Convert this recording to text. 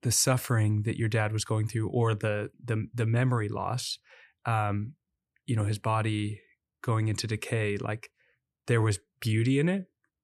the suffering that your dad was going through, or the the the memory loss, um, you know, his body going into decay. Like there was beauty in it